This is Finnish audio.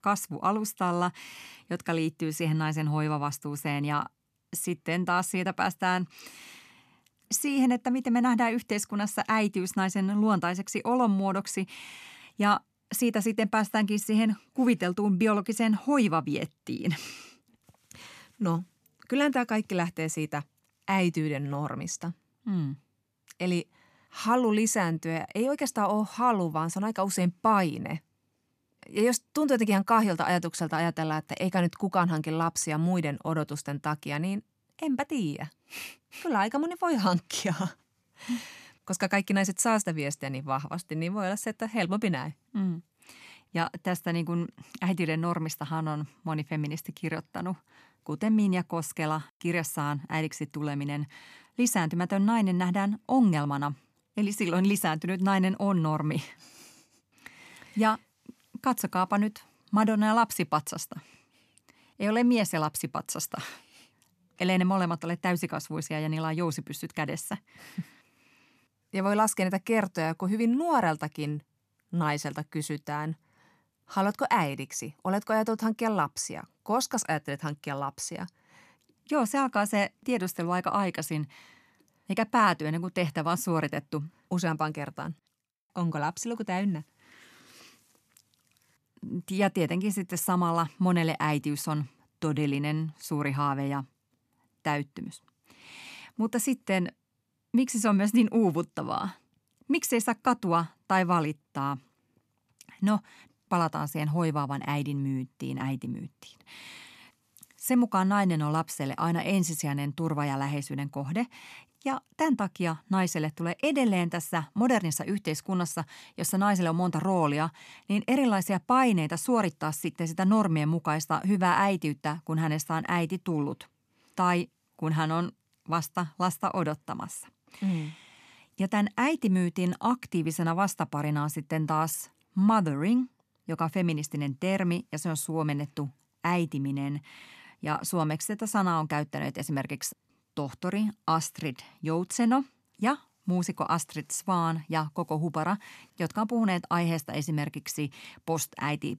kasvualustalla, jotka liittyy siihen naisen hoivavastuuseen. Ja sitten taas siitä päästään siihen, että miten me nähdään yhteiskunnassa äitiysnaisen luontaiseksi olomuodoksi ja siitä sitten päästäänkin siihen kuviteltuun biologiseen hoivaviettiin. No, kyllä tämä kaikki lähtee siitä äityyden normista. Hmm. Eli halu lisääntyä ei oikeastaan ole halu, vaan se on aika usein paine. Ja jos tuntuu jotenkin ihan ajatukselta ajatella, että eikä nyt kukaan hankin lapsia muiden odotusten takia, niin enpä tiedä. Kyllä aika moni voi hankkia. Koska kaikki naiset saa sitä viestiä niin vahvasti, niin voi olla se, että helpompi näin. Mm. Ja tästä niin äitiyden normistahan on moni feministi kirjoittanut, kuten Minja Koskela kirjassaan äidiksi tuleminen. Lisääntymätön nainen nähdään ongelmana, eli silloin lisääntynyt nainen on normi. Ja katsokaapa nyt Madonna ja lapsipatsasta. Ei ole mies ja lapsipatsasta. Ellei ne molemmat ole täysikasvuisia ja niillä on jousipyssyt kädessä. Ja voi laskea niitä kertoja, kun hyvin nuoreltakin naiselta kysytään, haluatko äidiksi? Oletko ajatellut hankkia lapsia? koska ajattelet hankkia lapsia? Joo, se alkaa se tiedustelu aika aikaisin, eikä päätyä ennen niin tehtävä on suoritettu useampaan kertaan. Onko lapsiluku täynnä? Ja tietenkin sitten samalla monelle äitiys on todellinen suuri haave ja täyttymys. Mutta sitten, miksi se on myös niin uuvuttavaa? Miksi ei saa katua tai valittaa? No, palataan siihen hoivaavan äidin myyttiin, äitimyyttiin. Sen mukaan nainen on lapselle aina ensisijainen turva- ja läheisyyden kohde. Ja tämän takia naiselle tulee edelleen tässä modernissa yhteiskunnassa, jossa naiselle on monta roolia, niin erilaisia paineita suorittaa sitten sitä normien mukaista hyvää äitiyttä, kun hänestä on äiti tullut tai kun hän on vasta lasta odottamassa. Mm. Ja tämän äitimyytin aktiivisena vastaparina on sitten taas mothering, joka on feministinen termi ja se on suomennettu äitiminen. Ja suomeksi tätä sanaa on käyttänyt esimerkiksi tohtori Astrid Joutseno ja muusikko Astrid Svaan ja koko Hupara, jotka on puhuneet aiheesta esimerkiksi post äiti